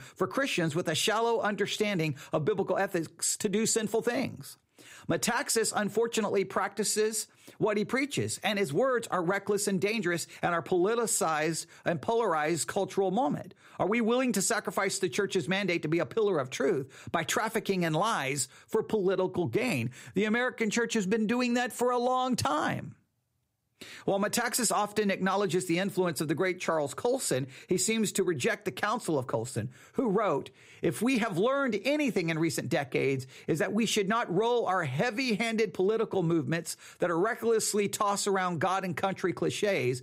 for Christians with a shallow understanding of biblical ethics to do sinful things. Metaxas unfortunately practices what he preaches, and his words are reckless and dangerous and are politicized and polarized cultural moment. Are we willing to sacrifice the church's mandate to be a pillar of truth by trafficking in lies for political gain? The American church has been doing that for a long time while metaxas often acknowledges the influence of the great charles colson he seems to reject the counsel of colson who wrote if we have learned anything in recent decades is that we should not roll our heavy-handed political movements that are recklessly toss around god and country cliches